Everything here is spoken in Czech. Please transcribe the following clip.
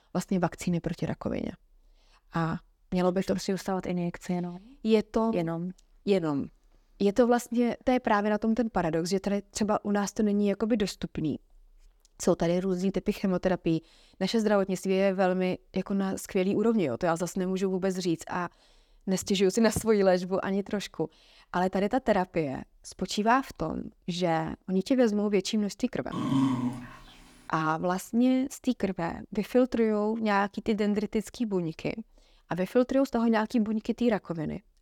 vlastně vakcíny proti rakovině. A mělo to by to si ustávat injekce jenom? Je to jenom. jenom. Je to vlastně, to je právě na tom ten paradox, že tady třeba u nás to není jakoby dostupný. Jsou tady různý typy chemoterapii. Naše zdravotnictví je velmi jako na skvělý úrovni, jo? to já zase nemůžu vůbec říct a nestěžuju si na svoji léčbu ani trošku. Ale tady ta terapie spočívá v tom, že oni ti vezmou větší množství krve, a vlastně z té krve vyfiltrují nějaký ty dendritické buňky a vyfiltrují z toho nějaký buňky té rakoviny.